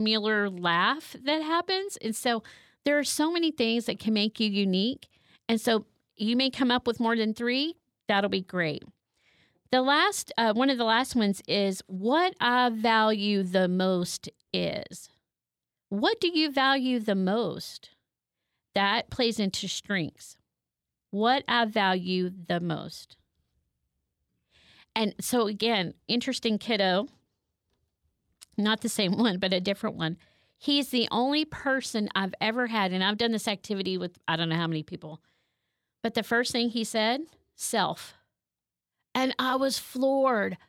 laugh that happens. And so there are so many things that can make you unique. And so you may come up with more than three. That'll be great. The last uh, one of the last ones is what I value the most is what do you value the most that plays into strengths? What I value the most. And so, again, interesting kiddo. Not the same one, but a different one. He's the only person I've ever had, and I've done this activity with I don't know how many people, but the first thing he said, self. And I was floored.